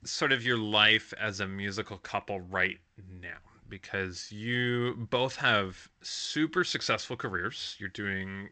sort of your life as a musical couple right now because you both have super successful careers you're doing